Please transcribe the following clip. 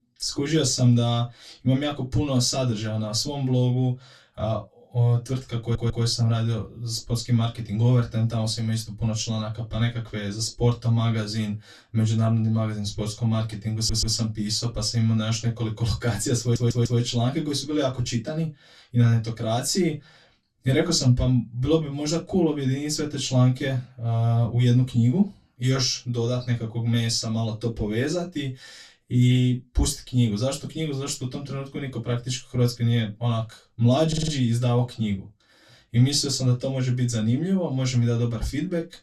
skužio sam da imam jako puno sadržaja na svom blogu, a, o, tvrtka koje sam radio za sportski marketing, Overtem, tamo sam imao isto puno članaka, pa nekakve za sporta magazin, međunarodni magazin sportskom marketingu sam pisao, pa sam imao na još nekoliko lokacija svoje članke koji su bili jako čitani i na netokraciji. I rekao sam, pa bilo bi možda cool objediniti sve te članke a, u jednu knjigu, i još dodat nekakvog mesa, malo to povezati i pustiti knjigu. Zašto knjigu? Zašto u tom trenutku niko praktičko u nije onak mlađi i izdavao knjigu. I mislio sam da to može biti zanimljivo, može mi da dobar feedback.